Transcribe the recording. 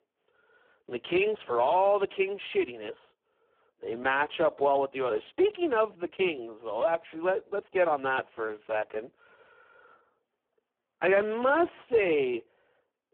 The Kings, for all the Kings' shittiness, they match up well with the others. Speaking of the Kings, though, actually, let, let's get on that for a second. I must say,